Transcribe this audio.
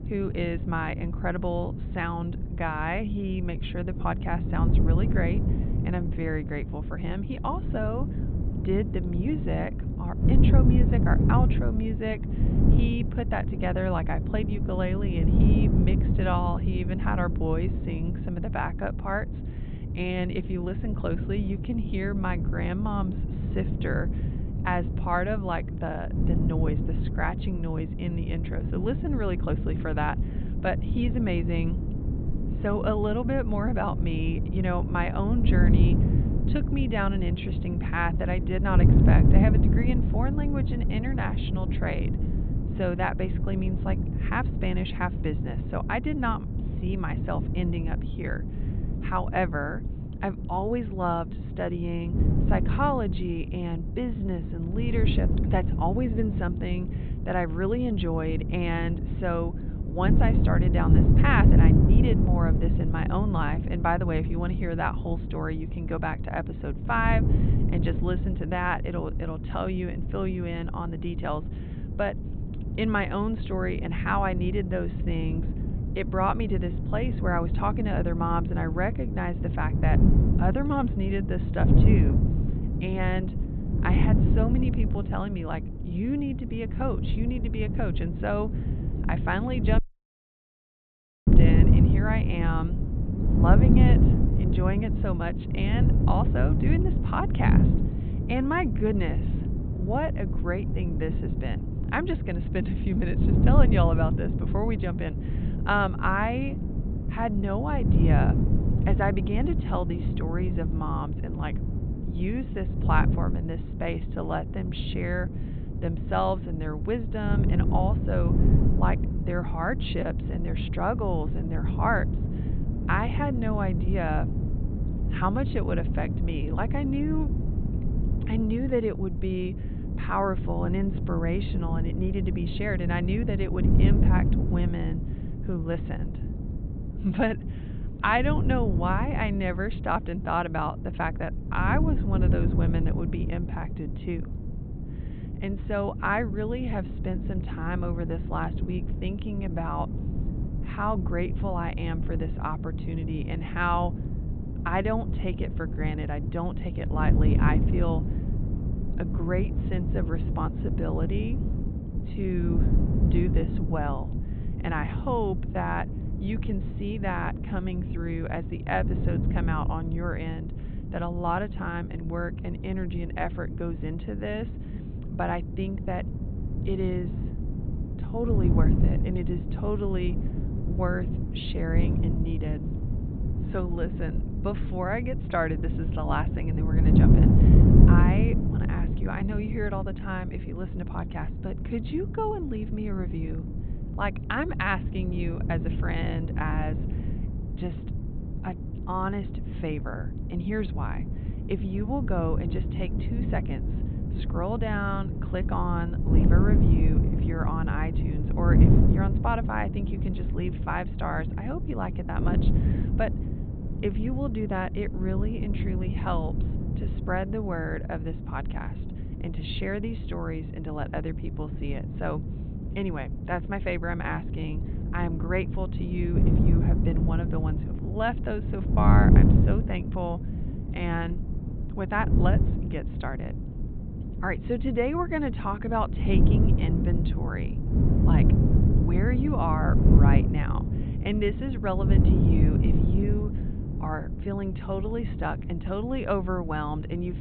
who is my incredible sound guy. He makes sure the podcast sounds really great. And I'm very grateful for him. He also did the music, our intro music, our outro music. He put that together. Like I played ukulele and he mixed it all. He even had our boys sing some of the backup parts. And if you listen closely, you can hear my grandmom's sifter as part of like the the noise, the scratching noise in the intro. So listen really closely for that. But he's amazing. So, a little bit more about me. You know, my own journey took me down an interesting path that I did not expect. I have a degree in foreign language and international trade. So, that basically means like half Spanish, half business. So, I did not see myself ending up here. However, I've always loved studying psychology and business and leadership that's always been something that I've really enjoyed and so once I started down this path and I needed more of this in my own life and by the way if you want to hear that whole story you can go back to episode 5 and just listen to that it'll it'll tell you and fill you in on the details but in my own story and how I needed those things it brought me to this place where I was talking to other moms and I recognized the fact that, Other moms needed this stuff too. And I had so many people telling me, like, you need to be a coach. You need to be a coach. And so I finally jumped in, and here I am, loving it, enjoying it so much, and also doing this podcast. And my goodness, what a great thing this has been. I'm just going to spend a few minutes just telling y'all about this before we jump in. Um, I had no idea as I began to tell these stories of moms and like, use this platform and this space to let them share themselves and their wisdom and also like their hardships and their struggles and their hearts. I had no idea how much it would affect me. Like I knew I knew that it would be powerful and inspirational and it needed to be shared and I knew that it would impact women who listened. But I don't know why I never stopped and thought about the fact that I was one of those women that would be impacted too. And so I really have spent some time over this last week thinking about how grateful I am for this opportunity and how I don't take it for granted. I don't take it lightly. I feel a great sense of responsibility to do this well. And I hope that. You can see that coming through as the episodes come out on your end, that a lot of time and work and energy and effort goes into this. But I think that it is totally worth it and it is totally worth sharing and needed. So, listen, before I get started, this is the last thing, and then we're going to jump in. I want to ask you I know you hear it all the time if you listen to podcasts, but could you go and leave me a review? Like, I'm asking you as a friend, as just an honest favor. And here's why if you will go and just take two seconds, scroll down, click on, leave a review if you're on iTunes or if you're on Spotify, I think you can just leave five stars. I hope you like it that much. But if you will do that, it really and truly helps to spread the word of this podcast and to share these stories and to let other people see it. So, Anyway, that's my favor. I'm asking. I am grateful to you if you have been one of the ones who have left those so far. I'm so thankful. And with that, let's get started. All right. So today we're going to talk about taking inventory, like where you are right now. And this is relevant to you if you are feeling totally stuck and totally overwhelmed and you